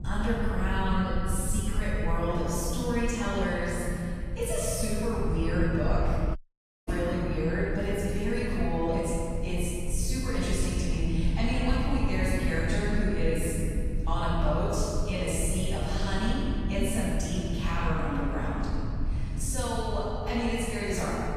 underground secret world of storytellers. It's a super weird book. Like really weird, but it's very cool. It's, it's super interesting to me. I mean, at one point there is a character who is on a boat in a sea of honey in some deep cavern underground. So I mean, it's very bizarre.